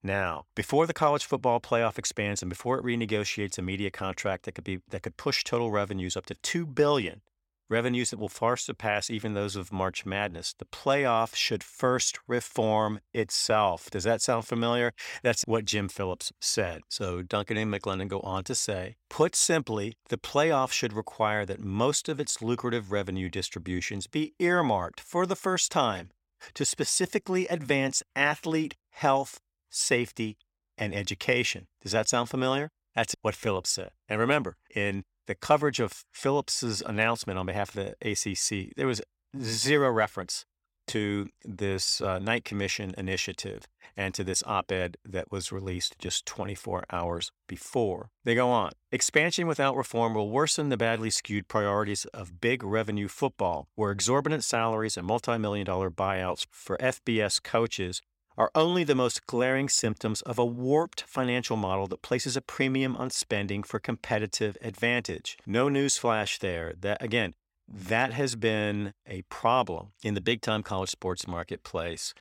now. Before the college football playoff expands and before it renegotiates a media contract that could be that could push total revenues up to two billion. Revenues that will far surpass even those of March Madness. The playoff should first reform itself. Does that sound familiar? That's what Jim Phillips said. So Duncan and McLennan go on to say Put simply, the playoff should require that most of its lucrative revenue distributions be earmarked for the first time to specifically advance athlete health, safety, and education. Does that sound familiar? That's what Phillips said. And remember, in the coverage of Phillips's announcement on behalf of the ACC there was zero reference to this uh, night commission initiative and to this op-ed that was released just 24 hours before they go on expansion without reform will worsen the badly skewed priorities of big revenue football where exorbitant salaries and multi-million dollar buyouts for FBS coaches, are only the most glaring symptoms of a warped financial model that places a premium on spending for competitive advantage. No newsflash there. That again, that has been a problem in the big-time college sports marketplace